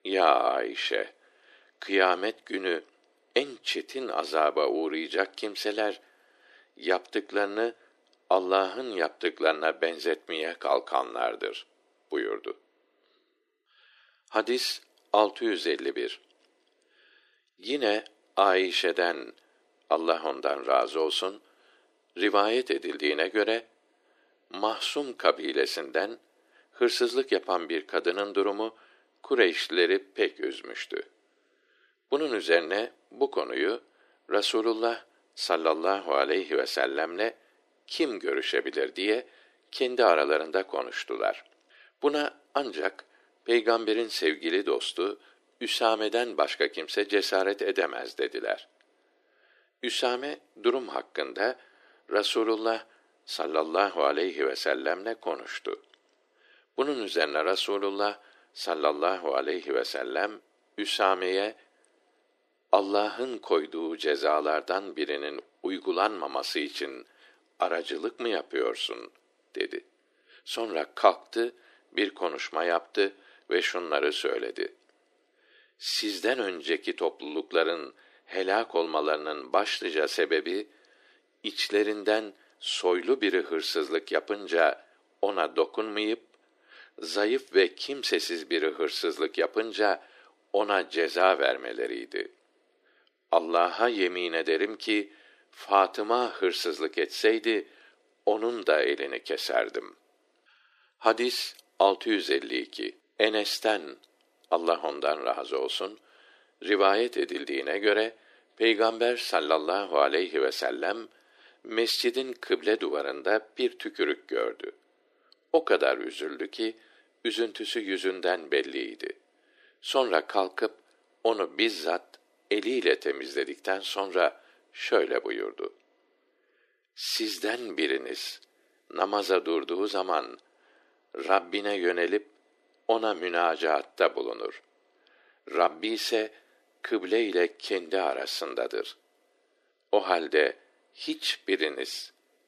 ya Ayşe, kıyamet günü en çetin azaba uğrayacak kimseler, yaptıklarını Allah'ın yaptıklarına benzetmeye kalkanlardır, buyurdu. Hadis 651 Yine Ayşe'den Allah ondan razı olsun, rivayet edildiğine göre, mahsum kabilesinden, hırsızlık yapan bir kadının durumu, Kureyşlileri pek üzmüştü. Bunun üzerine bu konuyu Rasulullah sallallahu aleyhi ve sellemle kim görüşebilir diye kendi aralarında konuştular. Buna ancak peygamberin sevgili dostu Üsame'den başka kimse cesaret edemez dediler. Üsame durum hakkında Rasulullah sallallahu aleyhi ve sellemle konuştu. Bunun üzerine Rasulullah sallallahu aleyhi ve sellem Üsame'ye Allah'ın koyduğu cezalardan birinin uygulanmaması için aracılık mı yapıyorsun?" dedi. Sonra kalktı, bir konuşma yaptı ve şunları söyledi: "Sizden önceki toplulukların helak olmalarının başlıca sebebi içlerinden soylu biri hırsızlık yapınca ona dokunmayıp zayıf ve kimsesiz biri hırsızlık yapınca ona ceza vermeleriydi. Allah'a yemin ederim ki Fatıma hırsızlık etseydi onun da elini keserdim. Hadis 652 Enes'ten Allah ondan razı olsun rivayet edildiğine göre Peygamber sallallahu aleyhi ve sellem mescidin kıble duvarında bir tükürük gördü. O kadar üzüldü ki üzüntüsü yüzünden belliydi. Sonra kalkıp onu bizzat eliyle temizledikten sonra şöyle buyurdu Sizden biriniz namaza durduğu zaman Rabbine yönelip ona münacaatta bulunur Rabbi ise kıble ile kendi arasındadır O halde hiçbiriniz